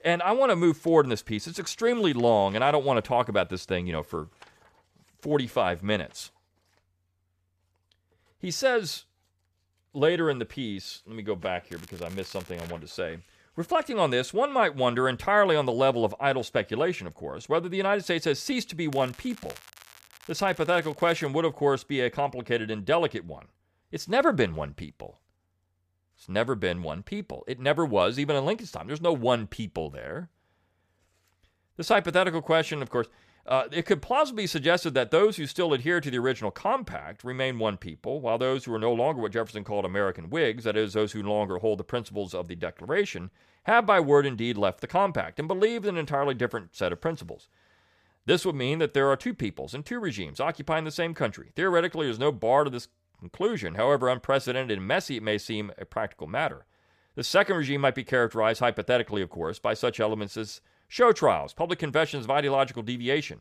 And I want to move forward in this piece. It's extremely long and I don't want to talk about this thing, you know, for 45 minutes. He says later in the piece, let me go back here because I missed something I wanted to say. Reflecting on this, one might wonder entirely on the level of idle speculation, of course, whether the United States has ceased to be one people. This hypothetical question would of course be a complicated and delicate one. It's never been one people. It's never been one people. It never was, even in Lincoln's time. There's no one people there. This hypothetical question, of course, uh, it could plausibly be suggested that those who still adhere to the original compact remain one people, while those who are no longer what Jefferson called American Whigs—that is, those who no longer hold the principles of the Declaration—have, by word and deed, left the compact and believed in an entirely different set of principles. This would mean that there are two peoples and two regimes occupying the same country. Theoretically, there's no bar to this. Conclusion, however, unprecedented and messy it may seem, a practical matter. The second regime might be characterized, hypothetically, of course, by such elements as show trials, public confessions of ideological deviation,